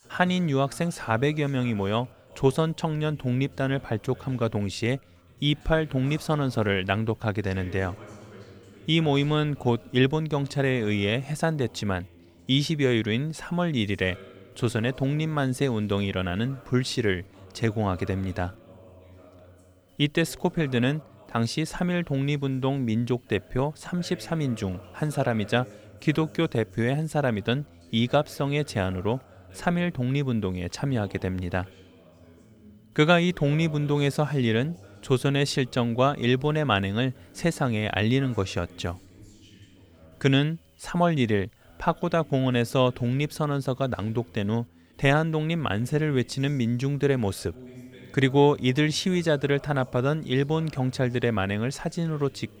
한인 유학생 400여명이 모여 조선 청년 독립단을 발족함과 동시에 이팔 독립선언서를 낭독하게 되는데요. 이 모임은 곧 일본 경찰에 의해 해산됐지만 20여일인 3월 1일에 조선의 독립만세 운동이 일어나는 불씨를 제공하게 됩니다. 이때 스코필드는 당시 3일 독립운동 민족대표 33인 중한 사람이자 기독교 대표의 한 사람이던 이갑성의 제안으로 3일 독립운동에 참여하게 됩니다. 그가 이 독립운동에서 할 일은 조선의 실정과 일본의 만행을 세상에 알리는 것이었죠. 그는 3월 1일 파고다 공원에서 독립선언서가 낭독된 후 대한독립만세를 외치는 민중들의 모습, 그리고 이들 시위자들을 탄압하던 일본 경찰들의 만행을 사진으로